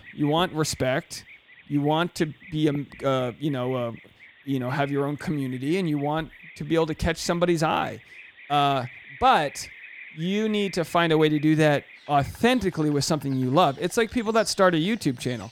you want respect you want to be a uh, you know uh you know have your own community and you want to be able to catch somebody's eye uh, but you need to find a way to do that authentically with something you love it's like people that start a youtube channel